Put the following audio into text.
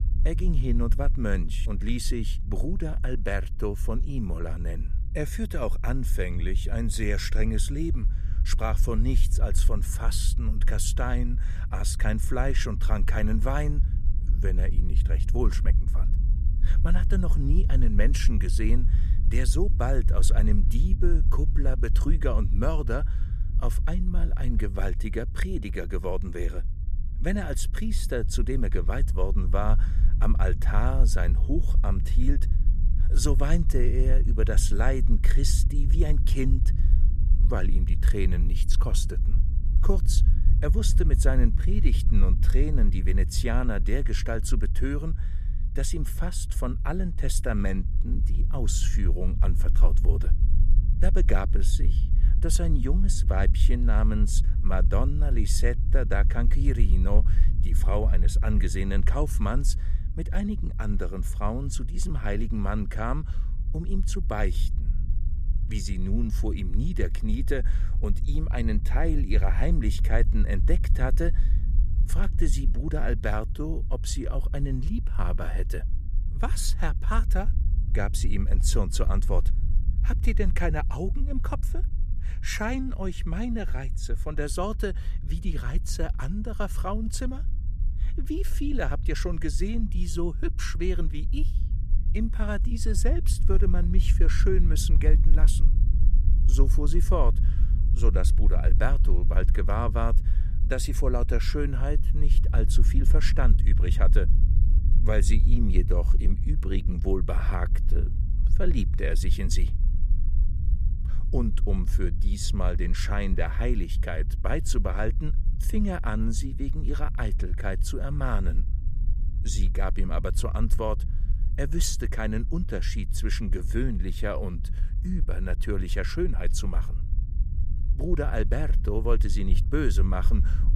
Er ging hin und ward Mönch und ließ sich Bruder Alberto von Imola nennen. Er führte auch anfänglich ein sehr strenges Leben, sprach von nichts als von Fasten und Kastein, aß kein Fleisch und trank keinen Wein, wenn er ihn nicht recht wohlschmeckend fand. Man hatte noch nie einen Menschen gesehen, der so bald aus einem Diebe, Kuppler, Betrüger und Mörder auf einmal ein gewaltiger Prediger geworden wäre. Wenn er als Priester, zu dem er geweiht worden war, am Altar sein Hochamt hielt, so weinte er über das Leiden Christi wie ein Kind, weil ihm die Tränen nichts kosteten. Kurz, er wusste mit seinen Predigten und Tränen die Venezianer dergestalt zu betören, dass ihm fast von allen Testamenten die Ausführung anvertraut wurde. Da begab es sich, daß ein junges Weibchen namens Madonna Lisetta da Canquirino, die Frau eines angesehenen Kaufmanns, mit einigen anderen Frauen zu diesem heiligen Mann kam, um ihm zu beichten. Wie sie nun vor ihm niederkniete und ihm einen Teil ihrer Heimlichkeiten entdeckt hatte, fragte sie Bruder Alberto, ob sie auch einen Liebhaber hätte. Was, Herr Pater? gab sie ihm entzürnt zur Antwort. Habt ihr denn keine Augen im Kopfe? Scheinen euch meine Reize von der Sorte wie die Reize anderer Frauenzimmer? Wie viele habt ihr schon gesehen, die so hübsch wären wie ich? Im Paradiese selbst würde man mich für schön müssen gelten lassen. So fuhr sie fort, so daß Bruder Alberto bald gewahr ward, daß sie vor lauter Schönheit nicht allzu viel Verstand übrig hatte. Weil sie ihm jedoch im Übrigen wohl behagte, verliebte er sich in sie und um für diesmal den Schein der Heiligkeit beizubehalten, fing er an, sie wegen ihrer Eitelkeit zu ermahnen. Sie gab ihm aber zur Antwort, er wüsste keinen Unterschied zwischen gewöhnlicher und übernatürlicher Schönheit zu machen. Bruder Alberto wollte sie nicht böse machen